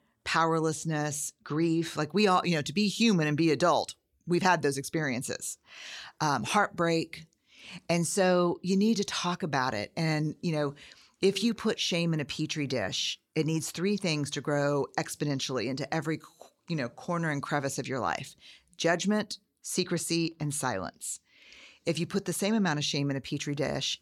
powerlessness grief like we all you know to be human and be adult we've had those experiences um, heartbreak and so you need to talk about it and you know if you put shame in a petri dish it needs three things to grow exponentially into every you know corner and crevice of your life judgment Secrecy and silence. If you put the same amount of shame in a petri dish